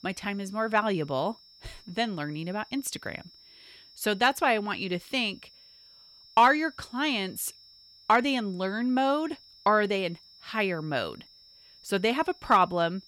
my time is more valuable than learning about instagram so that's why i want you to think are your clients are they in learn mode or are they in hire mode so they have a problem